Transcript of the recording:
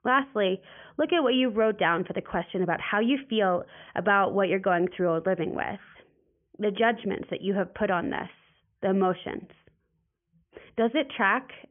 Lastly, look at what you wrote down for the question about how you feel about what you're going through or living with. The judgments that you have put on this, the emotions. Does it track